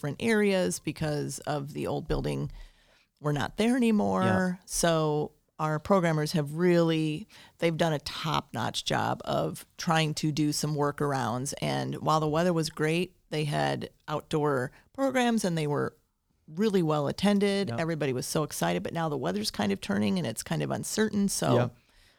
areas because of the old building. We're not there anymore. Yeah. So, our programmers have really they've done a top notch job of trying to do some workarounds. And while the weather was great, they had outdoor programs and they were really well attended. Yeah. Everybody was so excited. But now the weather's kind of turning and it's kind of uncertain. So, yeah.